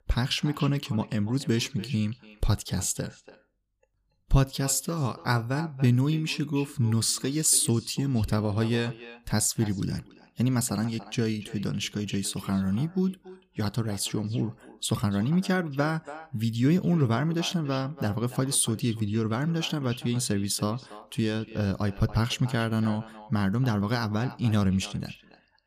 پخش میکنه که ما امروز بهش میگیم پادکستر پادکست ها اول به نوعی میشه گفت نسخه صوتی محتواهای تصویری بودن یعنی مثلا یک جایی توی دانشگاه جایی سخنرانی بود یا حتی رئیس جمهور سخنرانی میکرد و ویدیوی اون رو برمیداشتن و در واقع فایل صوتی ویدیو رو برمیداشتن داشتن و توی این سرویس ها توی آیپاد پخش میکردن و مردم در واقع اول اینا رو میشنیدن